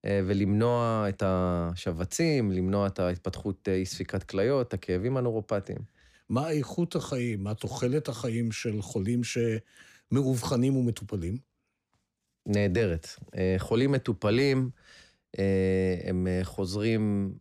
ולמנוע את השבצים, למנוע את ההתפתחות אי ספיקת כליות, הכאבים הנורופטיים. מה איכות החיים, מה תוחלת החיים של חולים ש... מאובחנים ומטופלים? נהדרת. חולים מטופלים, הם חוזרים